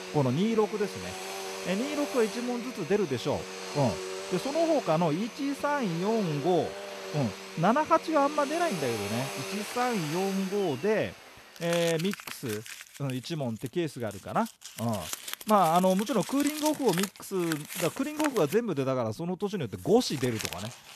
、この2、6ですね。え2 6は1問ずつ出るで、しょう、うん、でその他の1345、うん、78はあんま出ないんだけどね、1345で、えー、ミックス、うん、1問ってケースがあるかな。うん、まあ,あの、もちろんクーリングオフをミックス、だクーリングオフが全部出たから、その年によって5紙出るとかね